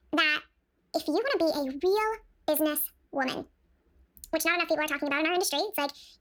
that if you want to be a real business woman which not enough people are talking about in our industry it's like